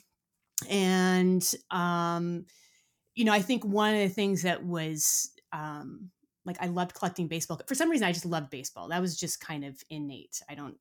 and um, you know, I think one of the things that was, um, like I loved collecting baseball. For some reason, I just loved baseball. That was just kind of innate. I don't.